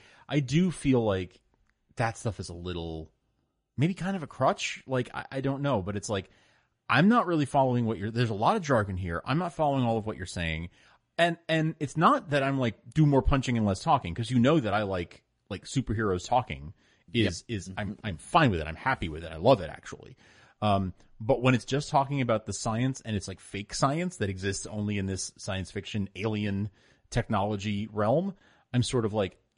I do feel like that stuff is a little. Maybe kind of a crutch, like I, I don't know. But it's like I'm not really following what you're there's a lot of jargon here. I'm not following all of what you're saying. And and it's not that I'm like do more punching and less talking, because you know that I like like superheroes talking is yep. is I'm I'm fine with it. I'm happy with it. I love it actually. Um, but when it's just talking about the science and it's like fake science that exists only in this science fiction alien technology realm, I'm sort of like,